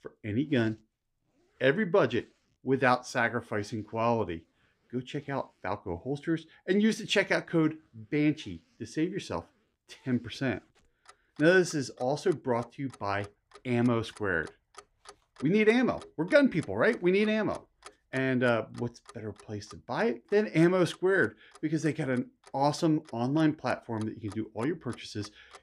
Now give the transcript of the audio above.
any gun every budget without sacrificing quality go check out falco holsters and use the checkout code banshee to save yourself 10% now this is also brought to you by ammo squared we need ammo we're gun people right we need ammo and uh, what's a better place to buy it than ammo squared because they got an Awesome online platform that you can do all your purchases.